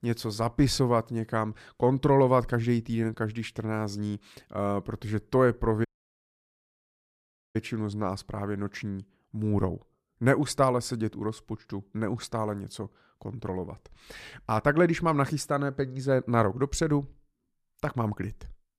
něco zapisovat někam, kontrolovat každý týden, každý 14 dní, protože to je pro většinu z nás právě noční můrou. Neustále sedět u rozpočtu, neustále něco kontrolovat. A takhle, když mám nachystané peníze na rok dopředu, tak mám klid.